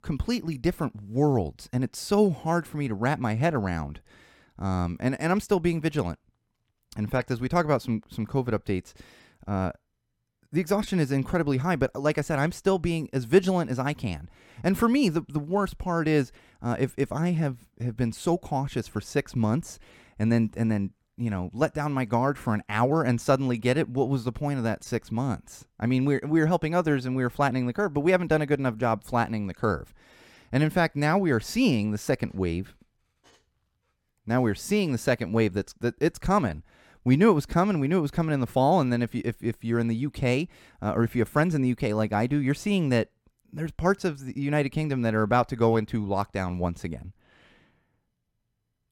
completely different worlds. And it's so hard for me to wrap my head around. Um, and, and I'm still being vigilant. And in fact, as we talk about some some COVID updates. Uh, the exhaustion is incredibly high, but like I said, I'm still being as vigilant as I can. And for me the, the worst part is uh, if, if I have, have been so cautious for six months and then and then you know let down my guard for an hour and suddenly get it, what was the point of that six months? I mean we're, we're helping others and we were flattening the curve, but we haven't done a good enough job flattening the curve. And in fact, now we are seeing the second wave. now we're seeing the second wave that's that it's coming we knew it was coming, we knew it was coming in the fall, and then if, you, if, if you're in the uk, uh, or if you have friends in the uk, like i do, you're seeing that there's parts of the united kingdom that are about to go into lockdown once again.